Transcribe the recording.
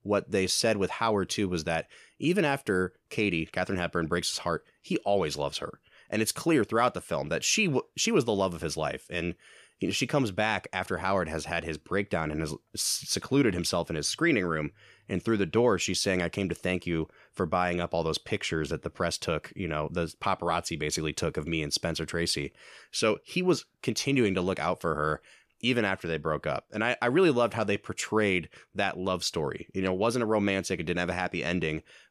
what they said with Howard too was that even after Katie Catherine Hepburn breaks his heart, he always loves her, and it's clear throughout the film that she w- she was the love of his life, and. She comes back after Howard has had his breakdown and has secluded himself in his screening room. And through the door, she's saying, I came to thank you for buying up all those pictures that the press took. You know, those paparazzi basically took of me and Spencer Tracy. So he was continuing to look out for her even after they broke up. And I, I really loved how they portrayed that love story. You know, it wasn't a romantic. It didn't have a happy ending.